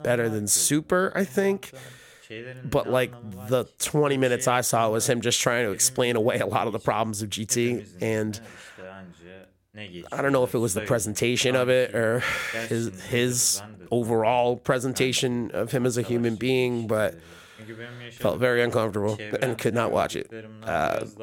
better than super i think but like the twenty minutes I saw was him just trying to explain away a lot of the problems of GT and I don't know if it was the presentation of it or his his overall presentation of him as a human being, but felt very uncomfortable and could not watch it.